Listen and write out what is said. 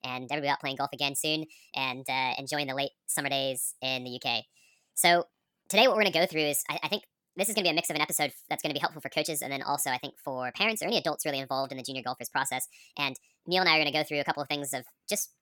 and everybody will be out playing golf again soon and uh, enjoying the late summer days in the UK. So, today, what we're going to go through is I, I think. This is going to be a mix of an episode f- that's going to be helpful for coaches and then also, I think, for parents or any adults really involved in the junior golfers process. And Neil and I are going to go through a couple of things of just